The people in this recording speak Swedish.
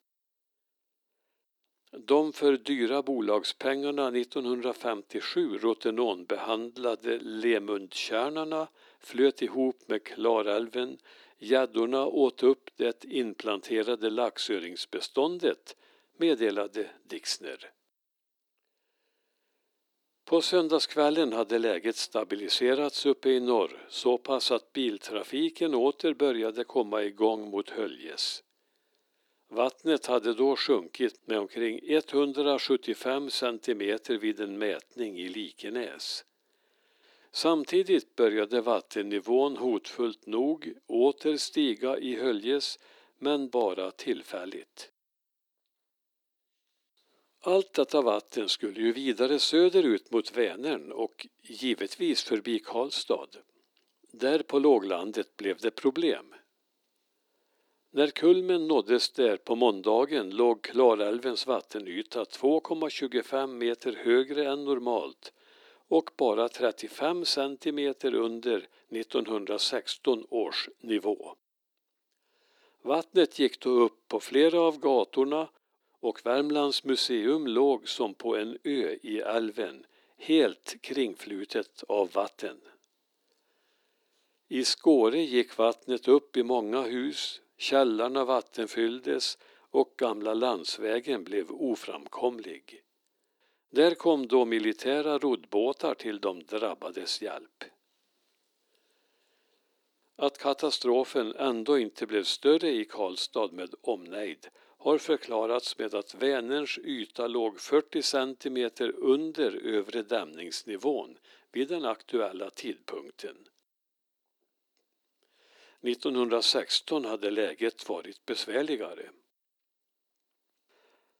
De för dyra bolagspengarna 1957 behandlade Lemundkärnarna flöt ihop med Klarälven, gäddorna åt upp det implanterade laxöringsbeståndet, meddelade Dixner. På söndagskvällen hade läget stabiliserats uppe i norr så pass att biltrafiken åter började komma igång mot Höljes. Vattnet hade då sjunkit med omkring 175 centimeter vid en mätning i Likenäs. Samtidigt började vattennivån hotfullt nog återstiga i Höljes, men bara tillfälligt. Allt detta vatten skulle ju vidare söderut mot Vänern och givetvis förbi Karlstad. Där på låglandet blev det problem. När kulmen nåddes där på måndagen låg Klarälvens vattenyta 2,25 meter högre än normalt och bara 35 centimeter under 1916 års nivå. Vattnet gick då upp på flera av gatorna och Värmlands museum låg som på en ö i älven, helt kringflutet av vatten. I Skåre gick vattnet upp i många hus, källarna vattenfylldes och gamla landsvägen blev oframkomlig. Där kom då militära roddbåtar till de drabbades hjälp. Att katastrofen ändå inte blev större i Karlstad med omnejd har förklarats med att Vänerns yta låg 40 cm under övre dämningsnivån vid den aktuella tidpunkten. 1916 hade läget varit besvärligare.